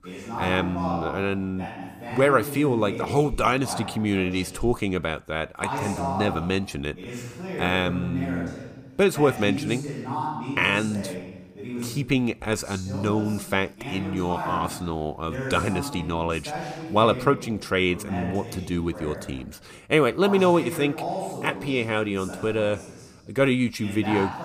and where I feel like the whole dynasty community is talking about that, I tend to never mention it. Um, but it's worth mentioning and keeping as a known fact in your arsenal of dynasty knowledge while approaching trades and what to do with your teams anyway let me know what you think at pa howdy on twitter i got a youtube video